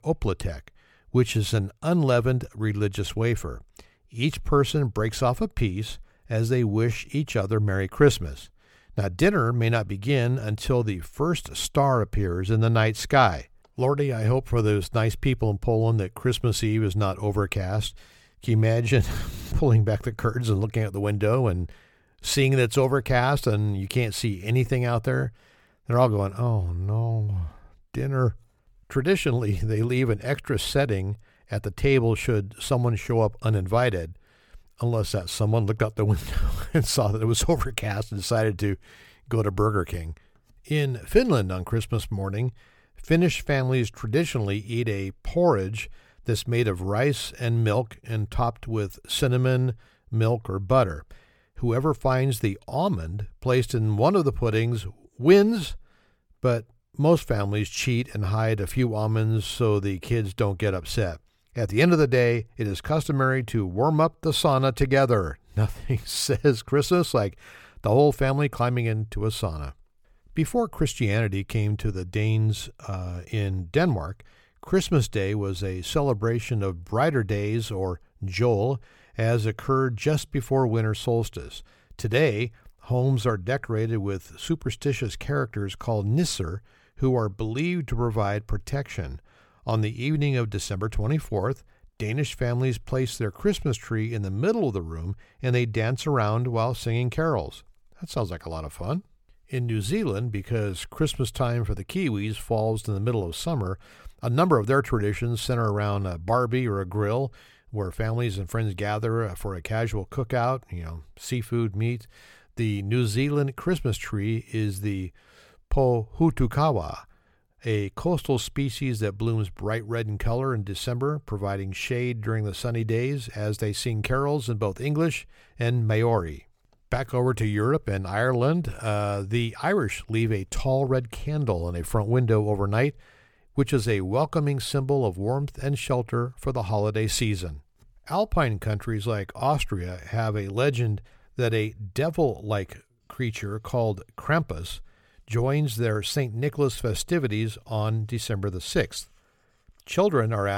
opłatek, which is an unleavened religious wafer. Each person breaks off a piece as they wish each other Merry Christmas. Now, dinner may not begin until the first star appears in the night sky. Lordy, I hope for those nice people in Poland that Christmas Eve is not overcast. Can you imagine pulling back the curtains and looking out the window and? Seeing that it's overcast and you can't see anything out there, they're all going, oh no, dinner. Traditionally, they leave an extra setting at the table should someone show up uninvited, unless that someone looked out the window and saw that it was overcast and decided to go to Burger King. In Finland on Christmas morning, Finnish families traditionally eat a porridge that's made of rice and milk and topped with cinnamon, milk, or butter. Whoever finds the almond placed in one of the puddings wins, but most families cheat and hide a few almonds so the kids don't get upset. At the end of the day, it is customary to warm up the sauna together. Nothing says Christmas like the whole family climbing into a sauna. Before Christianity came to the Danes uh, in Denmark, Christmas Day was a celebration of brighter days or Joel as occurred just before winter solstice today homes are decorated with superstitious characters called nisser who are believed to provide protection on the evening of december 24th danish families place their christmas tree in the middle of the room and they dance around while singing carols that sounds like a lot of fun in new zealand because christmas time for the kiwis falls in the middle of summer a number of their traditions center around a barbie or a grill where families and friends gather for a casual cookout, you know, seafood, meat. The New Zealand Christmas tree is the pohutukawa, a coastal species that blooms bright red in color in December, providing shade during the sunny days as they sing carols in both English and Maori. Back over to Europe and Ireland, uh, the Irish leave a tall red candle in a front window overnight, which is a welcoming symbol of warmth and shelter for the holiday season. Alpine countries like Austria have a legend that a devil-like creature called Krampus joins their St. Nicholas festivities on December the 6th. Children are